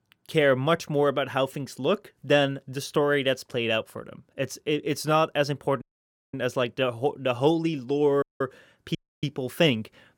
care much more about how things look than the story that's played out for them. It's it, it's not as important as like the ho- the holy lore people think